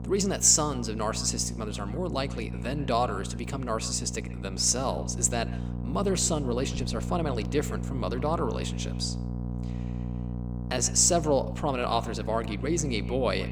The reason that sons of narcissistic mothers are more likely than daughters to become narcissistic themselves is that mother son relationships are fundamentally different from mother daughter relationships. As several prominent authors have argued, raising a boy